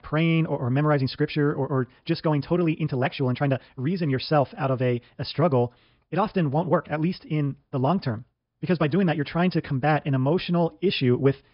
praying or, or memorizing scripture or, or just going totally intellectual and trying to reason yourself out of a, a struggle, it often won't work, at least in the long term. Because by doing that, you're trying to combat an emotional issue with